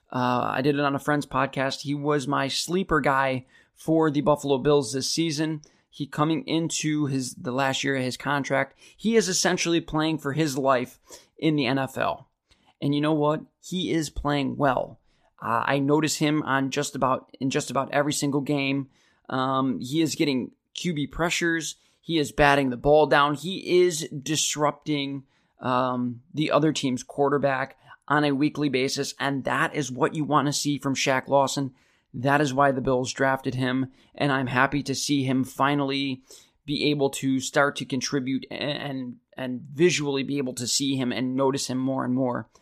Uh, I did it on a friend's podcast. He was my sleeper guy for the Buffalo Bills this season. He coming into his the last year of his contract, he is essentially playing for his life in the NFL, and you know what? He is playing well. Uh, I notice him on just about in just about every single game. Um, he is getting QB pressures. He is batting the ball down. He is disrupting um, the other team's quarterback on a weekly basis, and that is what you want to see from Shaq Lawson. That is why the Bills drafted him, and I'm happy to see him finally be able to start to contribute and, and visually be able to see him and notice him more and more